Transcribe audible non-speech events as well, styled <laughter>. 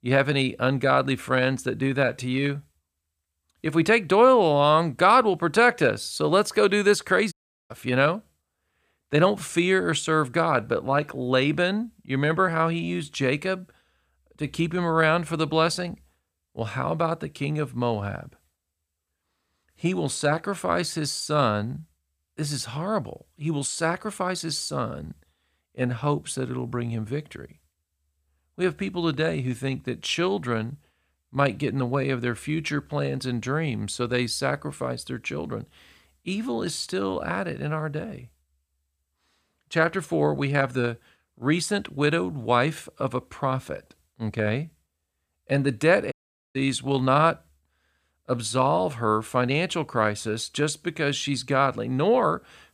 <laughs> You have any ungodly friends that do that to you? If we take Doyle along, God will protect us. So let's go do this crazy stuff, you know? They don't fear or serve God, but like Laban, you remember how he used Jacob to keep him around for the blessing? Well, how about the king of Moab? He will sacrifice his son. This is horrible. He will sacrifice his son in hopes that it'll bring him victory. We have people today who think that children. Might get in the way of their future plans and dreams, so they sacrifice their children. Evil is still at it in our day. Chapter 4, we have the recent widowed wife of a prophet, okay? And the debt agencies will not absolve her financial crisis just because she's godly, nor